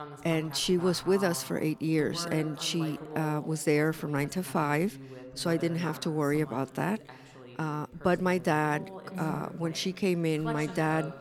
and she was with us for eight years, and she uh, was there from nine to five, so I didn't have to worry about that. Uh, but my dad, uh, when she came in, my dad